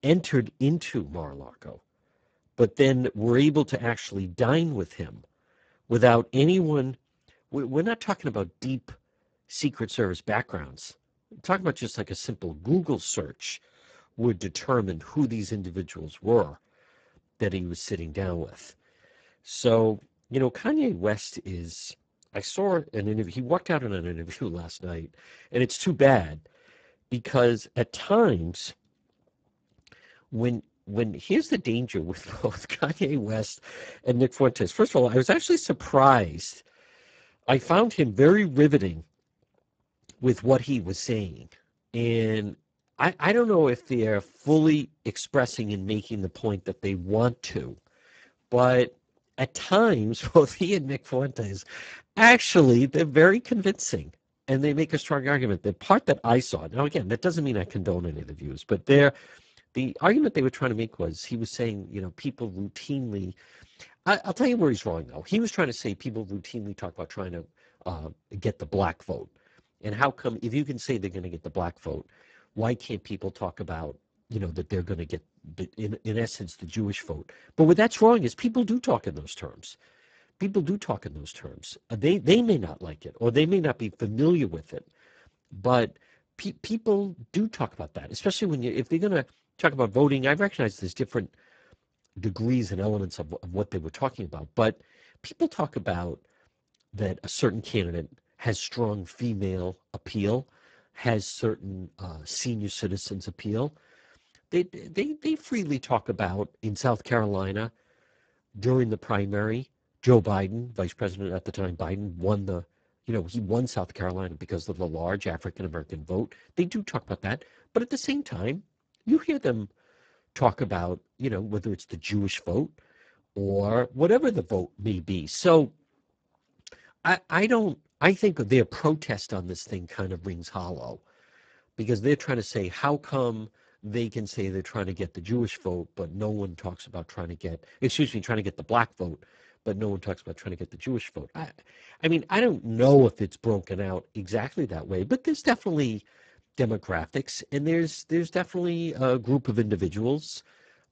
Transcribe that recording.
entered into Mar a Lago, but then were able to actually dine with him without anyone, we're not talking about deep secret service backgrounds, Talk about just like a simple google search would determine who these individuals were that he was sitting down with. so, you know, kanye west is, i saw an interview, he walked out on an interview last night, and it's too bad, because at times, when, when here's the danger with both kanye west and nick fuentes, first of all, i was actually surprised. i found him very riveting. With what he was saying. And I, I don't know if they're fully expressing and making the point that they want to, but at times, both he and Nick Fuentes actually, they're very convincing and they make a strong argument. The part that I saw, now again, that doesn't mean I condone any of the views, but the argument they were trying to make was he was saying, you know, people routinely, I, I'll tell you where he's wrong though. He was trying to say people routinely talk about trying to uh, get the black vote. And how come if you can say they're going to get the black vote, why can't people talk about you know that they're going to get the in in essence the Jewish vote? But what that's wrong is people do talk in those terms. People do talk in those terms. They they may not like it or they may not be familiar with it, but pe- people do talk about that. Especially when you if they're going to talk about voting, I recognize there's different degrees and elements of of what they were talking about, but people talk about that a certain candidate. Has strong female appeal. Has certain uh, senior citizens appeal. They they they freely talk about in South Carolina during the primary. Joe Biden, vice president at the time, Biden won the you know he won South Carolina because of the large African American vote. They do talk about that, but at the same time, you hear them talk about you know whether it's the Jewish vote or whatever the vote may be. So. I, I don't I think their protest on this thing kind of rings hollow because they're trying to say how come they can say they're trying to get the Jewish vote, but no one talks about trying to get excuse me, trying to get the black vote, but no one talks about trying to get the Jewish vote. I I mean, I don't know if it's broken out exactly that way, but there's definitely demographics and there's there's definitely a group of individuals